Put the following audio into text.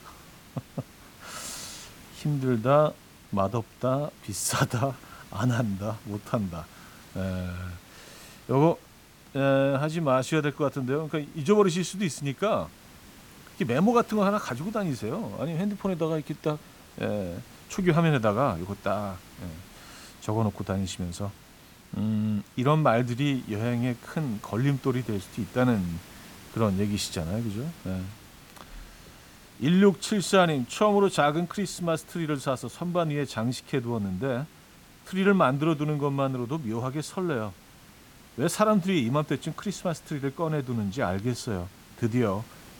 힘들다, 맛없다 비싸다, 안 한다, 못 한다. 에 이거 하지 마셔야 될것 같은데요. 그러니까 잊어버리실 수도 있으니까 그게 메모 같은 거 하나 가지고 다니세요. 아니면 핸드폰에다가 이렇게 딱 에, 초기 화면에다가 이거 딱 에, 적어놓고 다니시면서 음~ 이런 말들이 여행에 큰 걸림돌이 될 수도 있다는 그런 얘기시잖아요. 그죠? 에~ (1674) 님 처음으로 작은 크리스마스 트리를 사서 선반 위에 장식해 두었는데 트리를 만들어 두는 것만으로도 묘하게 설레요. 왜 사람들이 이맘때쯤 크리스마스 트리를 꺼내두는지 알겠어요. 드디어